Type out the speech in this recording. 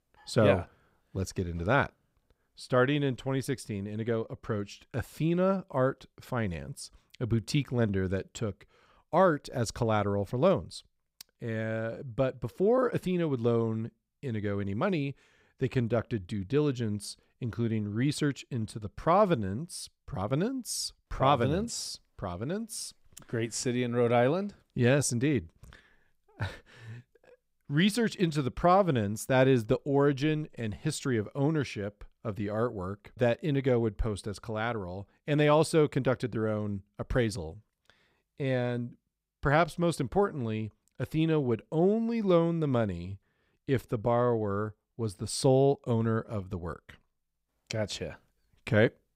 So, yeah. let's get into that. Starting in 2016, Indigo approached Athena Art Finance, a boutique lender that took art as collateral for loans. Uh, but before Athena would loan Indigo any money, they conducted due diligence Including research into the provenance. provenance, provenance, provenance, provenance. Great city in Rhode Island. Yes, indeed. research into the provenance, that is the origin and history of ownership of the artwork that Indigo would post as collateral. And they also conducted their own appraisal. And perhaps most importantly, Athena would only loan the money if the borrower was the sole owner of the work. Gotcha. Okay.